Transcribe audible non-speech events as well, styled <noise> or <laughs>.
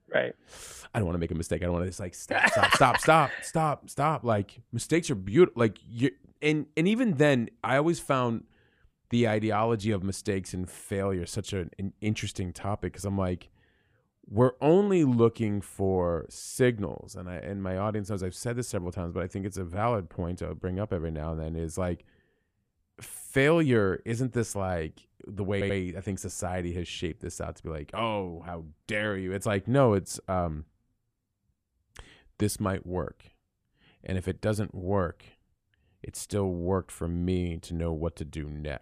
"Right, I don't want to make a mistake. I don't want to just like stop, stop, stop, <laughs> stop, stop, stop." Like mistakes are beautiful. Like you and and even then, I always found the ideology of mistakes and failure such an, an interesting topic because I'm like we're only looking for signals and i and my audience knows i've said this several times but i think it's a valid point to bring up every now and then is like failure isn't this like the way i think society has shaped this out to be like oh how dare you it's like no it's um, this might work and if it doesn't work it still worked for me to know what to do